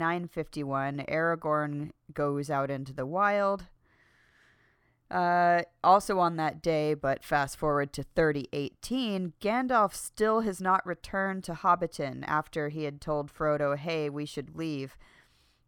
Aragorn goes out into the wild. Uh also on that day, but fast forward to thirty eighteen, Gandalf still has not returned to Hobbiton after he had told Frodo, Hey, we should leave.